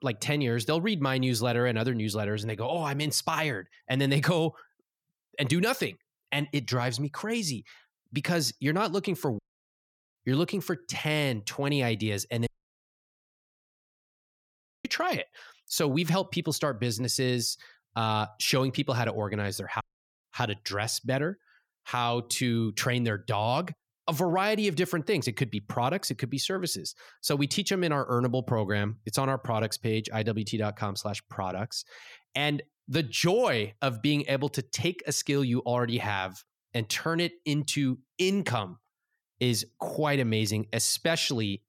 like ten years they'll read my newsletter and other newsletters and they go oh i'm inspired and then they go and do nothing and it drives me crazy because you're not looking for you're looking for 10 20 ideas and then you try it so we've helped people start businesses uh, showing people how to organize their house how to dress better how to train their dog a variety of different things it could be products it could be services so we teach them in our earnable program it's on our products page iwt.com slash products and the joy of being able to take a skill you already have and turn it into income is quite amazing, especially